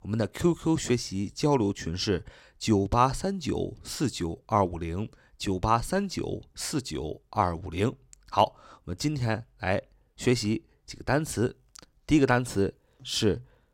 我们的 QQ 学习交流群是九八三九四九二五零，九八三九四九二五零。好，我们今天来学习几个单词。第一个单词是